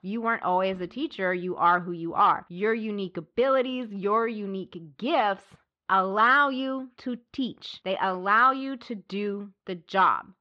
You weren't always a teacher, you are who you are. Your unique abilities, your unique gifts. Allow you to teach. They allow you to do the job.